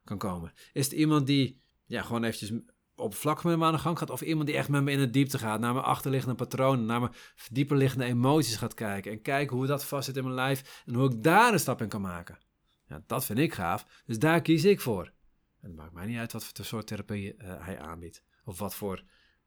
kan komen? Is het iemand die ja, gewoon eventjes op vlak met me aan de gang gaat? Of iemand die echt met me in de diepte gaat? Naar mijn achterliggende patronen, naar mijn dieperliggende emoties gaat kijken? En kijken hoe dat vastzit in mijn lijf en hoe ik daar een stap in kan maken? Ja, dat vind ik gaaf, dus daar kies ik voor. Het maakt mij niet uit wat voor soort therapie uh, hij aanbiedt. Of wat voor